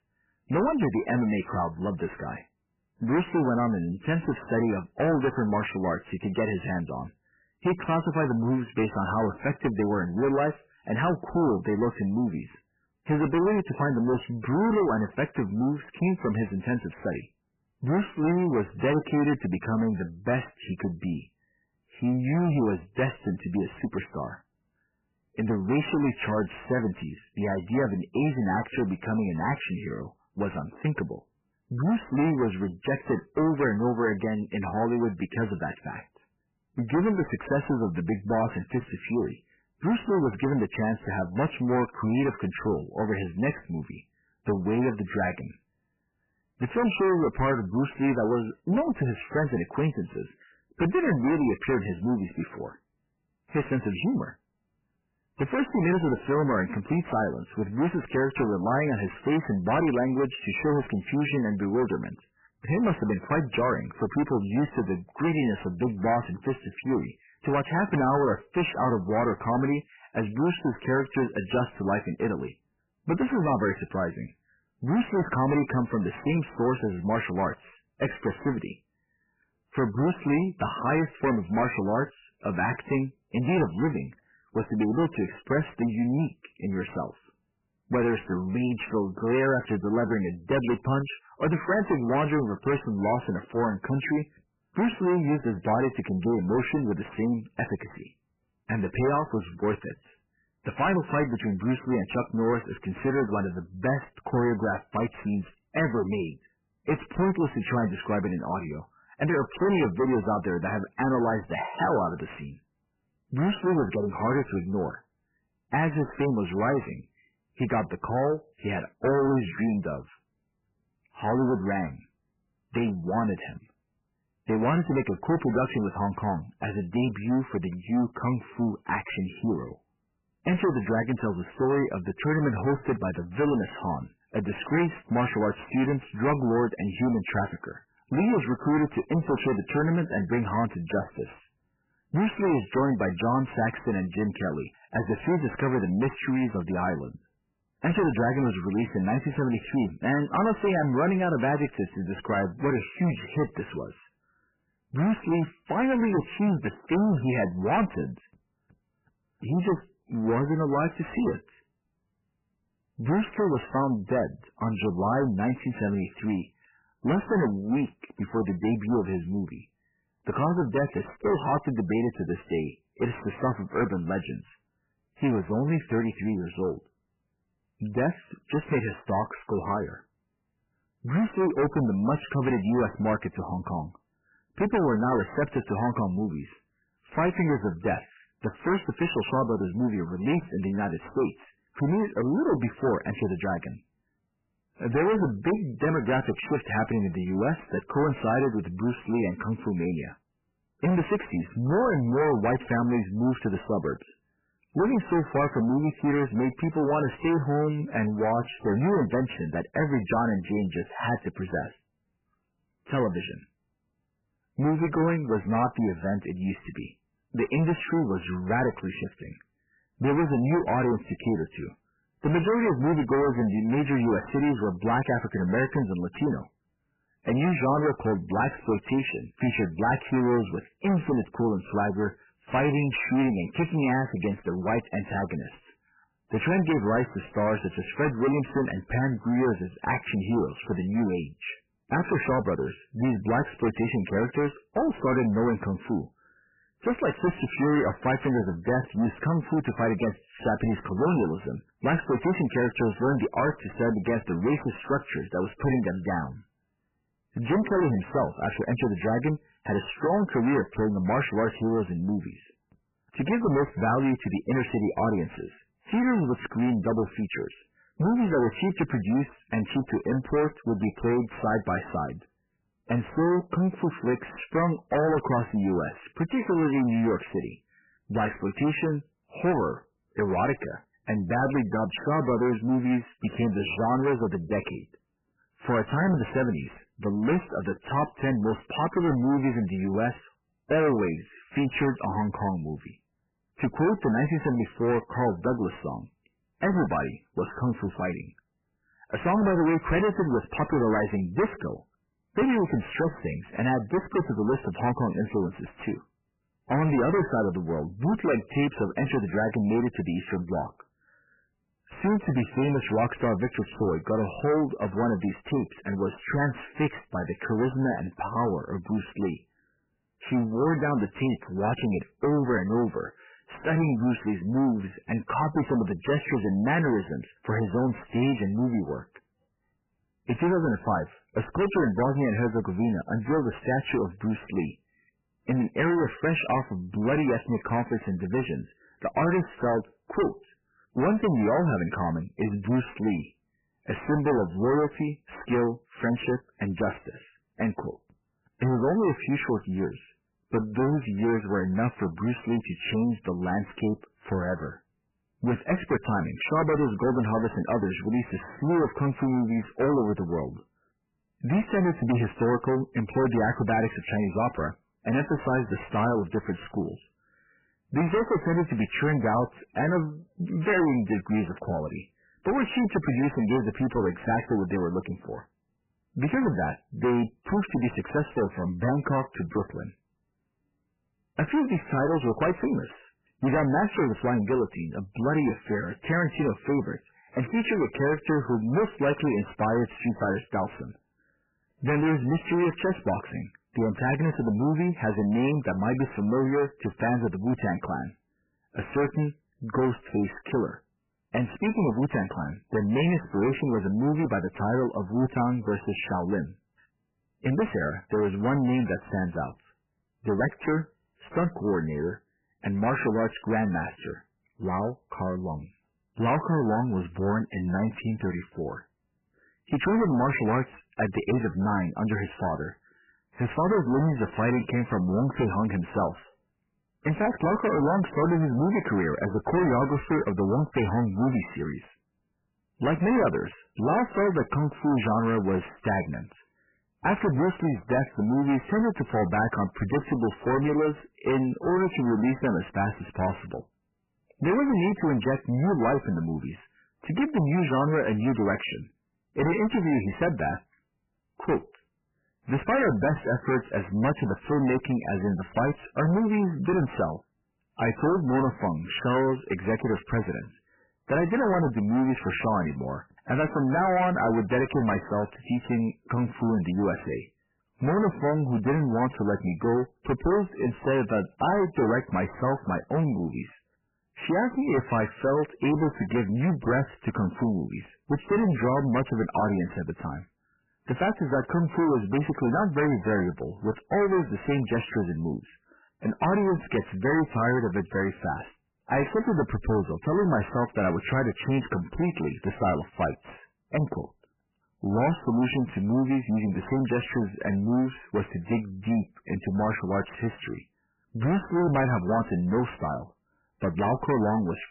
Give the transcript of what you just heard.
No wonder the MMA crowd loved this guy. Bruce Lee went on an intensive study of all different martial arts he could get his hands on. He'd classify the moves based on how effective they were in real life and how cool they looked in movies. His ability to find the most brutal and effective moves came from his intensive study. Bruce Lee was dedicated to becoming the best he could be. He knew he was destined to be a superstar. In the racially charged 70s, the idea of an Asian actor becoming an action hero was unthinkable. Bruce Lee was rejected over and over again in Hollywood because of that fact. Given the successes of The Big Boss and Fist of Fury, Bruce Lee was given the chance to have much more creative control over his next movie, The Way of the Dragon the film shows a part of bruce lee that was known to his friends and acquaintances but didn't really appear in his movies before his sense of humor. the first few minutes of the film are in complete silence with bruce's character relying on his face and body language to show his confusion and bewilderment it must have been quite jarring for people used to the grittiness of big boss and fist of fury to watch half an hour of fish out of water comedy as bruce's characters adjust to life in italy but this is not very surprising bruce lee's comedy come from the same source as his martial arts: expressivity. for bruce lee, the highest form of martial arts, of acting, indeed of living, was to be able to express the unique in yourself. whether it's the rage filled glare after delivering a deadly punch, or the frantic wandering of a person lost in a foreign country, bruce lee used his body to convey emotion with the same efficacy. and the payoff was worth it. The final fight between Bruce Lee and Chuck Norris is considered one of the best choreographed fight scenes ever made. It's pointless to try and describe it in audio, and there are plenty of videos out there that have analyzed the hell out of the scene. Bruce Lee was getting harder to ignore. As his fame was rising, he got the call he had always dreamed of. Hollywood rang. They wanted him. They wanted to make a co production with Hong Kong as a debut for the new Kung Fu action hero. Enter the Dragon tells a story of the tournament hosted by the villainous Han, a disgraced martial arts student, drug lord, and human trafficker. Lee is recruited to infiltrate the tournament and bring Han to justice. Bruce Lee is joined by John Saxton and Jim Kelly as the three discover the mysteries of the island. Enter the Dragon was released in 1973, and honestly, I'm running out of adjectives to describe what a huge hit this was. Bruce Lee finally achieved the fame he had wanted. He just wasn't alive to see it. Bruce Lee was found dead on July 1973, less than a week before the debut of his movie. The cause of death is still hotly debated to this day, it is the stuff of urban legends. He was only 33 years old. Death just made his stocks go higher. Bruce Lee opened the much coveted US market to Hong Kong. People were now receptive to Hong Kong movies. Five Fingers of Death. The first official Shaw Brothers movie released in the United States premiered a little before Enter the Dragon. There was a big demographic shift happening in the US that coincided with Bruce Lee and Kung Fu Mania. In the 60s, more and more white families moved to the suburbs. Living so far from movie theaters made people want to stay home and watch their new invention that every John and Jane just had to possess television. Movie going was not the event it used to be. The industry was radically shifting. There was a new audience to cater to. The majority of moviegoers in the major U.S. cities were Black African Americans and Latino. A new genre called black exploitation featured Black heroes with infinite cool and swagger, fighting, shooting, and kicking ass against their white antagonists. The trend gave rise to stars such as Fred Williamson and Pam Grier as action heroes for the new age. After Shaw Brothers, these black exploitation characters all started knowing kung fu. Just like Fist of Fury or Five Fingers of Death used kung fu to fight against Japanese colonialism, black exploitation characters learned the art to stand against the racist structures that was putting them down. Jim Kelly himself, after Enter the Dragon, had a strong career playing martial art heroes in movies. To give the most value to the inner-city audiences, theaters would screen double features. Movies that were cheap to produce and cheap to import would be played side by side and so kung fu flicks sprung all across the u.s. particularly in new york city. black exploitation, horror, erotica, and badly dubbed shaw brothers movies became the genres of the decade. for a time in the 70s, the list of the top 10 most popular movies in the u.s. always featured a hong kong movie. to quote the 1974 carl douglas song, everybody was kung fu fighting, a song by the way credited with popularizing disco. Maybe we can stretch things and add disco to the list of Hong Kong influences too. On the other side of the world, bootleg tapes of Enter the Dragon made it to the Eastern Bloc. Soon to be famous rock star Victor Soy got a hold of one of these tapes and was transfixed by the charisma and power of Bruce Lee. He wore down the tape, watching it over and over, studying Bruce Lee's moves, and copied some of the gestures and mannerisms for his own stage and movie work. In 2005, a sculptor in Bosnia and Herzegovina unveiled a statue of Bruce Lee. In an area fresh off of bloody ethnic conflicts and divisions, the artist felt, quote, One thing we all have in common is Bruce Lee, a symbol of loyalty, skill, friendship, and justice. End quote. It was only a few short years, but those years were enough for Bruce Lee to change the landscape forever. With expert timing, Shaw Brothers, Golden Harvest, and others released a slew of Kung Fu movies all over the world. These tended to be historical, employed the acrobatics of Chinese opera, and emphasized the style of different schools. These also tended to be churned out and of varying degrees of quality, but were cheap to produce and gave the people exactly what they were looking for. Because of that, they proved to be successful from Bangkok to Brooklyn. A few of these titles were quite famous. You got Master of the Flying Guillotine, a bloody affair, a Tarantino favorite, and featuring a character who most likely inspired Street Fighter's Dalsam. Then there is mystery of chess boxing. The antagonist of the movie has a name that might be familiar to fans of the Wu Tang Clan, a certain ghost face killer. And speaking of Wu Tang Clan, their main inspiration was a movie by the title of Wu Tang vs Shaolin. In this era, there is one name that stands out: director, stunt coordinator, and martial arts grandmaster Lao Kar Lung. Lau Kar Lung was born in 1934. He trained in the martial arts at the age of nine under his father. His father's lineage of fighting came from Wong Fei Hung himself. In fact, Lau Ka Erlong Long started his movie career as a choreographer of the Wong Fei Hung movie series. Like many others, Lau felt that kung Fu's genre was stagnant. After Bruce Lee's death, the movies tended to fall back on predictable formulas in order to release them as fast as possible. There was a need to inject new life in the movies to give the new genre a new direction. In an interview, he said that, quote, Despite our best efforts as much in the filmmaking as in the fights, our movies didn't sell. I told Mona Feng, Shaw's executive president, that I didn't want to do movies for Shaw anymore and that from now on I would dedicate myself to teaching Kung Fu in the USA. Mona Feng, who didn't want to let me go, proposed instead that I direct myself my own movies. She asked me if I felt able to give new breath to Kung Fu movies, which didn't draw much of an audience at the time. The fact is that Kung Fu is basically not very variable, with always the same gestures and moves. An audience gets very tired of it very fast. I accepted the proposal, telling myself that I would try to change completely the style of fights. End quote. Lost solution to movies using the same gestures and moves was to dig deep into martial arts history. Bruce Lee might have wanted no style but Lao Kor Long was